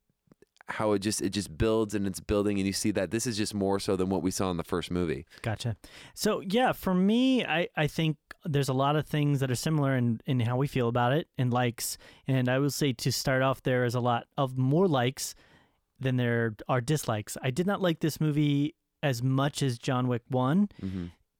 how it just it just builds and it's building, and you see that this is just more so than what we saw in the first movie. Gotcha. So yeah, for me, I I think there's a lot of things that are similar in in how we feel about it and likes. And I will say to start off, there is a lot of more likes than there are dislikes. I did not like this movie as much as John Wick One. Mm-hmm.